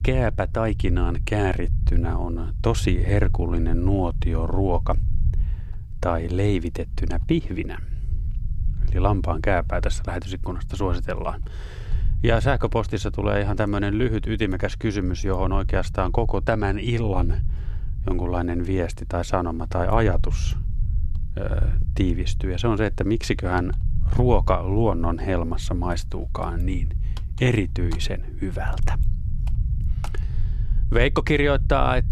kääpä taikinaan käärittynä on tosi herkullinen nuotio ruoka tai leivitettynä pihvinä. Eli lampaan kääpää tässä lähetysikkunasta suositellaan. Ja sähköpostissa tulee ihan tämmöinen lyhyt ytimekäs kysymys, johon oikeastaan koko tämän illan jonkunlainen viesti tai sanoma tai ajatus Tiivistyy. Ja se on se, että miksiköhän ruoka luonnon helmassa maistuukaan niin erityisen hyvältä. Veikko kirjoittaa,